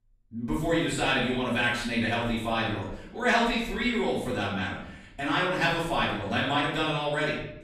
before you decide if you want to vaccinate a healthy five-year-old, or a healthy three-year-old, for that matter. and i don't have a five-year-old. i might have done it already.